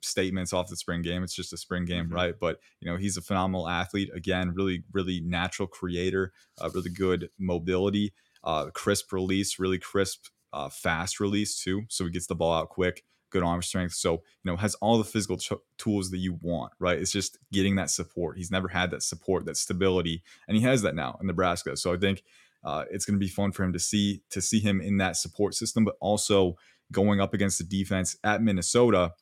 statements off the spring game it's just a spring game mm-hmm. right but you know he's a phenomenal athlete again really really natural creator uh, really good mobility uh, crisp release really crisp uh, fast release too so he gets the ball out quick good arm strength so you know has all the physical t- tools that you want right it's just getting that support he's never had that support that stability and he has that now in nebraska so i think uh, it's going to be fun for him to see to see him in that support system but also Going up against the defense at Minnesota